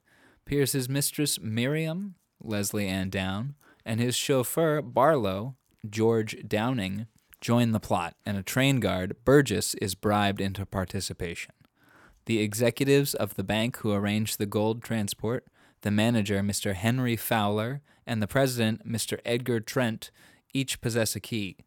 Pierce's mistress, Miriam, Leslie Ann Down, and his chauffeur, Barlow, George Downing, join the plot, and a train guard, Burgess, is bribed into participation. The executives of the bank who arrange the gold transport, the manager, Mr. Henry Fowler, and the president, Mr. Edgar Trent, each possess a key